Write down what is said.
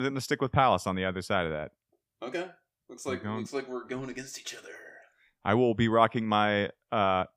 gonna stick with palace on the other side of that okay looks we're like going? looks like we're going against each other i will be rocking my uh